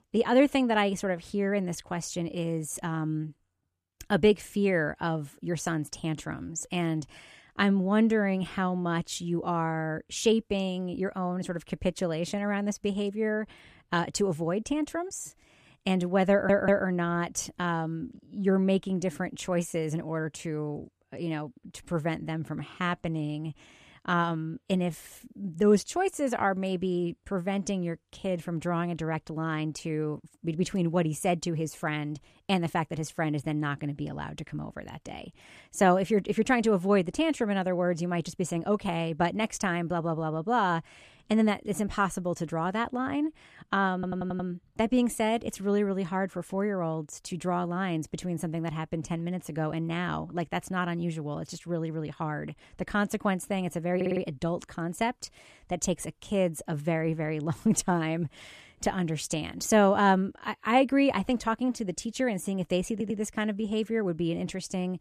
the other thing that I sort of hear in this question is um, a big fear of your son's tantrums. And I'm wondering how much you are shaping your own sort of capitulation around this behavior uh, to avoid tantrums. And whether or not um, you're making different choices in order to, you know, to prevent them from happening, um, and if those choices are maybe preventing your kid from drawing a direct line to between what he said to his friend and the fact that his friend is then not going to be allowed to come over that day. So if you're if you're trying to avoid the tantrum, in other words, you might just be saying okay, but next time, blah blah blah blah blah and then that it's impossible to draw that line um, that being said it's really really hard for four year olds to draw lines between something that happened ten minutes ago and now like that's not unusual it's just really really hard the consequence thing it's a very adult concept that takes a kids a very very long time to understand so um, I, I agree i think talking to the teacher and seeing if they see this kind of behavior would be an interesting